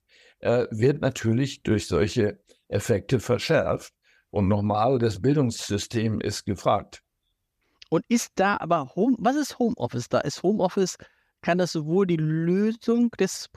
äh, wird natürlich durch solche Effekte verschärft. Und nochmal das Bildungssystem ist gefragt. Und ist da aber Home? Was ist Homeoffice da? Ist Homeoffice. Kann das sowohl die Lösung des